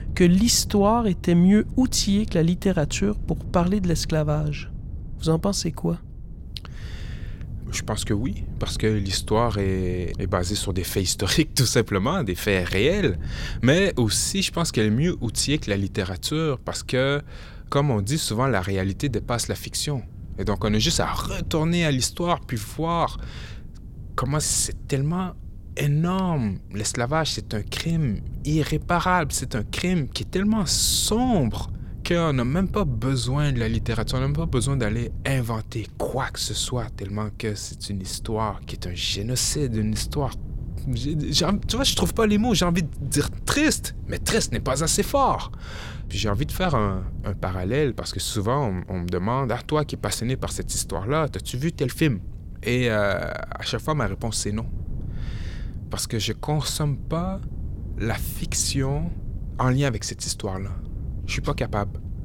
que l'histoire était mieux outillée que la littérature pour parler de l'esclavage. Vous en pensez quoi Je pense que oui, parce que l'histoire est, est basée sur des faits historiques tout simplement, des faits réels, mais aussi je pense qu'elle est mieux outillée que la littérature, parce que, comme on dit souvent, la réalité dépasse la fiction. Et donc, on est juste à retourner à l'histoire puis voir comment c'est tellement énorme. L'esclavage, c'est un crime irréparable. C'est un crime qui est tellement sombre qu'on n'a même pas besoin de la littérature. On n'a même pas besoin d'aller inventer quoi que ce soit, tellement que c'est une histoire qui est un génocide, une histoire. J'ai, j'ai, tu vois, je trouve pas les mots. J'ai envie de dire triste, mais triste n'est pas assez fort. Puis j'ai envie de faire un, un parallèle parce que souvent on, on me demande à ah, toi qui es passionné par cette histoire-là, as-tu vu tel film Et euh, à chaque fois, ma réponse c'est non. Parce que je consomme pas la fiction en lien avec cette histoire-là. Je suis pas capable.